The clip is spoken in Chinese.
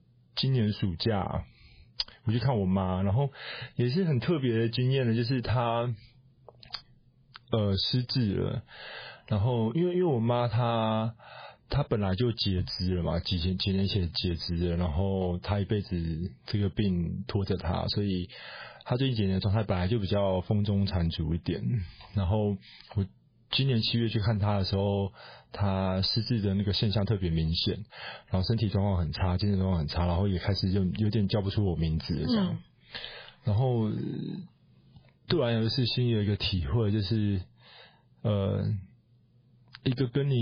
今年暑假，我去看我妈，然后也是很特别的经验的，就是她呃失智了。然后，因为因为我妈她她本来就截肢了嘛，几前几年前截肢的，然后她一辈子这个病拖着她，所以她最近几年的状态本来就比较风中残烛一点。然后我今年七月去看她的时候，她失智的那个现象特别明显，然后身体状况很差，精神状况很差，然后也开始就有点叫不出我名字了这样。嗯、然后突然有一次心里有一个体会，就是呃。一个跟你